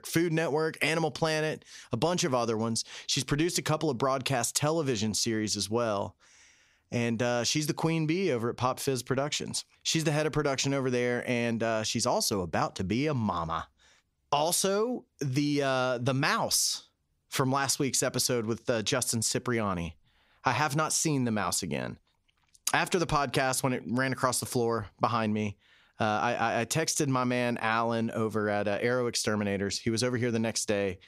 Food Network, Animal Planet, a bunch of other ones. She's produced a couple of broadcast television series as well. And uh, she's the queen bee over at Pop Fizz Productions. She's the head of production over there, and uh, she's also about to be a mama. Also, the, uh, the mouse from last week's episode with uh, Justin Cipriani. I have not seen the mouse again. After the podcast, when it ran across the floor behind me, uh, I, I texted my man, Alan, over at uh, Arrow Exterminators. He was over here the next day,